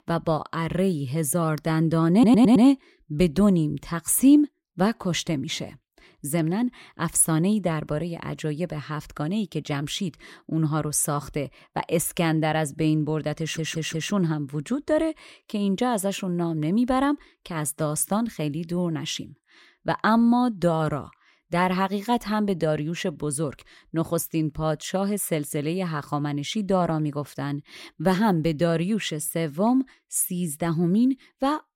و با اره هزار دندانه به دو نیم تقسیم و کشته میشه. ضمناً افسانه ای درباره عجایب هفتگانه ای که جمشید اونها رو ساخته و اسکندر از بین بردتشون هم وجود داره که اینجا ازشون نام نمیبرم که از داستان خیلی دور نشیم. و اما دارا در حقیقت هم به داریوش بزرگ نخستین پادشاه سلسله هخامنشی دارا میگفتند و هم به داریوش سوم سیزدهمین و